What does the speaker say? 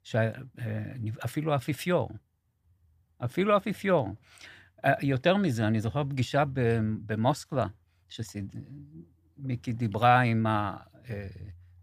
שאה, אה, אפילו האפיפיור, אפילו אפיפיור. יותר מזה, אני זוכר פגישה במוסקבה, שמיקי שסיד... דיברה עם